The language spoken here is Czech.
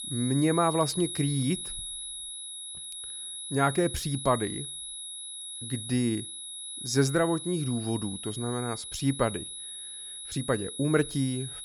mě má vlastně krýt nějaké případy, kdy ze zdravotních důvodů, to znamená z případy, v případě úmrtí, v